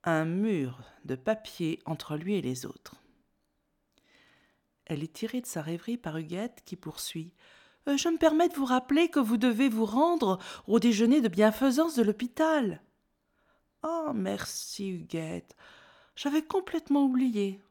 un mur de papier entre lui et les autres. Elle est tirée de sa rêverie par Huguette, qui poursuit. Je me permets de vous rappeler que vous devez vous rendre au déjeuner de bienfaisance de l'hôpital. Ah. Oh, merci, Huguette. J'avais complètement oublié.